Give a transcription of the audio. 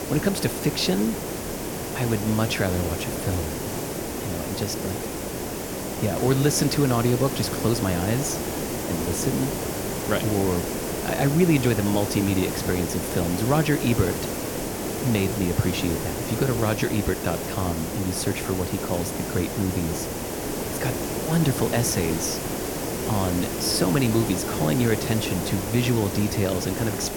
when it comes to fiction, I would much rather watch a film, you know, and just like, yeah, or listen to an audiobook, just close my eyes and listen. Right. Or I really enjoy the multimedia experience of films. Roger Ebert made me appreciate that. If you go to rogerebert.com and you search for what he calls the great movies, he's got wonderful essays on so many movies calling your attention to visual details and kind of